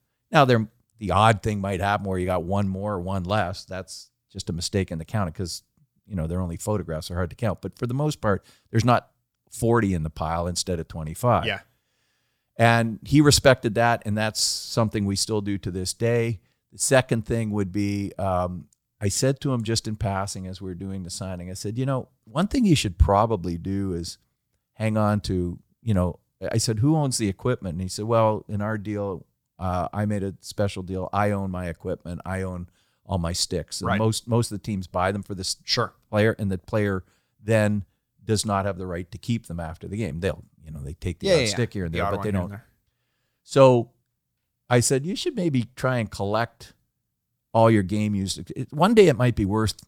Now, the odd thing might happen where you got one more or one less. That's just a mistake in the counting because, you know, they're only photographs, they're hard to count. But for the most part, there's not 40 in the pile instead of 25. Yeah. And he respected that. And that's something we still do to this day. The second thing would be um, I said to him just in passing as we we're doing the signing, I said, you know, one thing you should probably do is hang on to, you know, I said, "Who owns the equipment?" And he said, "Well, in our deal, uh, I made a special deal. I own my equipment. I own all my sticks. And right. Most most of the teams buy them for this sure. player, and the player then does not have the right to keep them after the game. They'll, you know, they take the yeah, yeah. stick here and the there, but they don't." So, I said, "You should maybe try and collect all your game used. One day, it might be worth